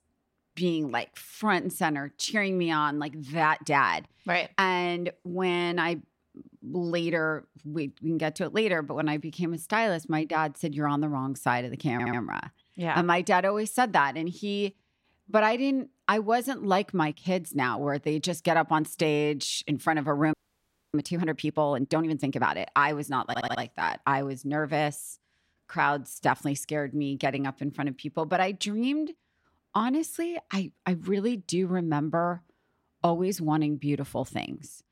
being like front and center, cheering me on, like that dad, right? And when I later we, we can get to it later but when i became a stylist my dad said you're on the wrong side of the camera yeah and my dad always said that and he but i didn't i wasn't like my kids now where they just get up on stage in front of a room of 200 people and don't even think about it i was not like that i was nervous crowds definitely scared me getting up in front of people but i dreamed honestly i i really do remember Always wanting beautiful things.